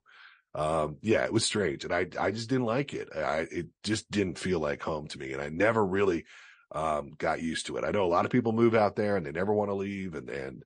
yeah, it was strange. And I I just didn't like it. I it just didn't feel like home to me. And I never really um got used to it. I know a lot of people move out there and they never want to leave and and